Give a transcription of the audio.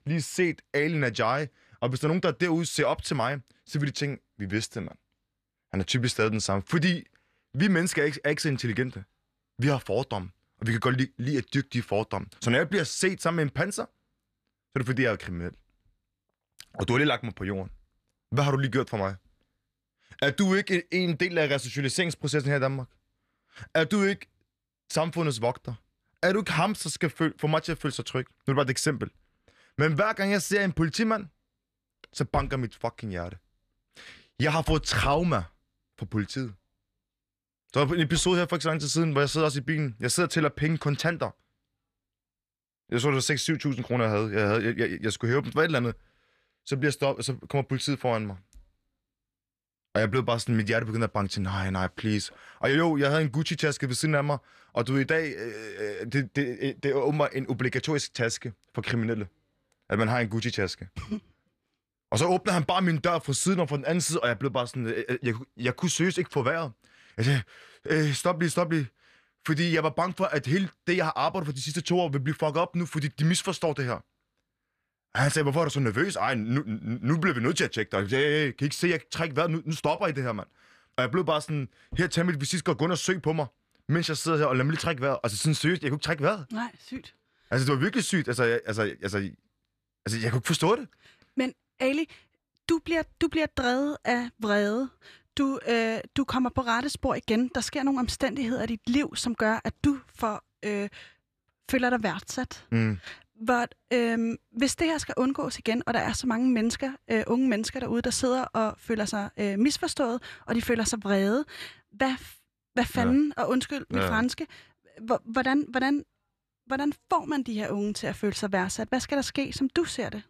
lige set Ali Najai. Og hvis der er nogen, der derude ser op til mig, så vil de tænke, vi vidste, mand. Han er typisk stadig den samme. Fordi vi mennesker er ikke, er ikke så intelligente. Vi har fordomme. Og vi kan godt lide, lige at dygtige de fordomme. Så når jeg bliver set sammen med en panser, så er det fordi, jeg er kriminel. Og du har lige lagt mig på jorden. Hvad har du lige gjort for mig? Er du ikke en del af resocialiseringsprocessen her i Danmark? Er du ikke samfundets vogter? Er du ikke ham, så skal føle, for mig til at føle sig tryg? Nu er det bare et eksempel. Men hver gang jeg ser en politimand, så banker mit fucking hjerte. Jeg har fået trauma fra politiet. Der var en episode her for ikke så lang tid siden, hvor jeg sidder også i bilen. Jeg sidder til at penge kontanter. Jeg så, det var 6-7.000 kroner, jeg havde. Jeg, havde, jeg, jeg, jeg skulle hæve på et eller andet. Så, bliver stoppet, så kommer politiet foran mig. Og jeg blev bare sådan, mit hjerte begyndte at banke nej, nej, please. Og jo, jeg havde en Gucci-taske ved siden af mig, og du ved, i dag, øh, det, det, det er åbenbart en obligatorisk taske for kriminelle, at man har en Gucci-taske. og så åbner han bare min dør fra siden og fra den anden side, og jeg blev bare sådan, øh, jeg, jeg kunne søges ikke få vejret. Jeg sagde, øh, stop lige, stop lige. Fordi jeg var bange for, at hele det, jeg har arbejdet for de sidste to år, vil blive fucket op nu, fordi de misforstår det her han altså, sagde, hvorfor er du så nervøs? Ej, nu, nu, nu bliver vi nødt til at tjekke dig. Hey, kan se, at jeg kan ikke se, jeg trækker vejret. Nu, nu, stopper I det her, mand. Og jeg blev bare sådan, her tager mit gå under og søg på mig, mens jeg sidder her og lader mig lige trække vejret. Altså sådan seriøst, jeg kunne ikke trække vejret. Nej, sygt. Altså, det var virkelig sygt. Altså, jeg, altså, jeg, altså, jeg, altså, jeg kunne ikke forstå det. Men Ali, du bliver, du bliver drevet af vrede. Du, øh, du kommer på rette spor igen. Der sker nogle omstændigheder i dit liv, som gør, at du får, øh, føler dig værdsat. Mm. Hvor, øhm, hvis det her skal undgås igen, og der er så mange mennesker, øh, unge mennesker derude, der sidder og føler sig øh, misforstået, og de føler sig vrede, hvad, f- hvad fanden ja. og undskyld med ja. franske? H- hvordan, hvordan, hvordan får man de her unge til at føle sig værdsat? Hvad skal der ske, som du ser det?